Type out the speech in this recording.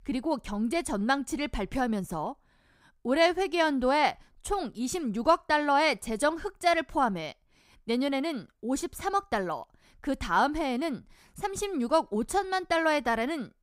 그리고 경제전망치를 발표하면서 올해 회계연도에 총 26억 달러의 재정 흑자를 포함해 내년에는 53억 달러, 그 다음 해에는 36억 5천만 달러에 달하는